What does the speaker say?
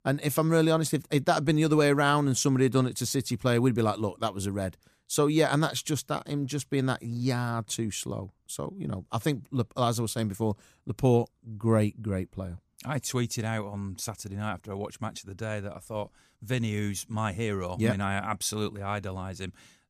And if I'm really honest, if, if that had been the other way around and somebody had done it to City player, we'd be like, look, that was a red. So yeah, and that's just that him just being that yard too slow. So you know, I think as I was saying before, Laporte, great, great player. I tweeted out on Saturday night after I watched Match of the Day that I thought Vinny, who's my hero, yep. I mean, I absolutely idolise him.